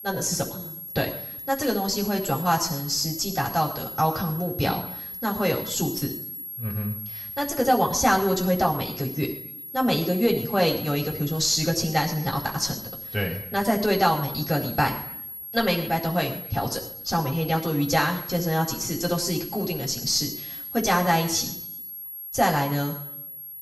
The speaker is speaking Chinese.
那那是什么、嗯？对，那这个东西会转化成实际达到的 outcome 目标，嗯、那会有数字，嗯哼，那这个再往下落就会到每一个月，那每一个月你会有一个，比如说十个清单是你想要达成的，对，那再对到每一个礼拜。那每个礼拜都会调整，像我每天一定要做瑜伽、健身，要几次，这都是一个固定的形式，会加在一起。再来呢